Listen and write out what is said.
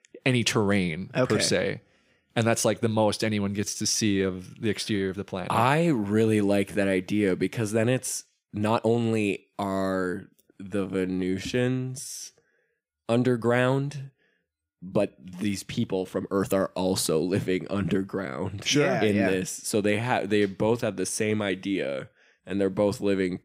any terrain okay. per se and that's like the most anyone gets to see of the exterior of the planet i really like that idea because then it's not only are the venusians underground but these people from earth are also living underground yeah, in yeah. this so they, have, they both have the same idea and they're both living